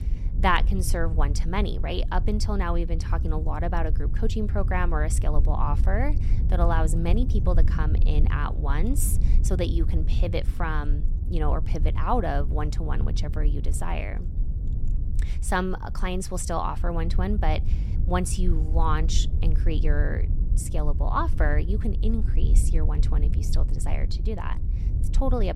that can serve one to many, right? Up until now we've been talking a lot about a group coaching program or a scalable offer that allows many people to come in at once so that you can pivot from, you know, or pivot out of one-to-one whichever you desire. Some clients will still offer one-to-one, but once you launch and create your scalable offer, you can increase your one-to-one if you still desire to do that. It's totally